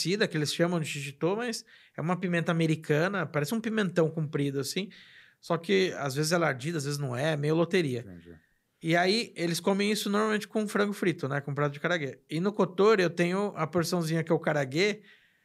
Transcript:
que eles chamam de Shichito, mas é uma pimenta americana, parece um pimentão comprido assim. Só que às vezes ela ardida, às vezes não é, meio loteria. Entendi. E aí, eles comem isso normalmente com frango frito, né? com prato de caraguê. E no cotor, eu tenho a porçãozinha que é o caraguê,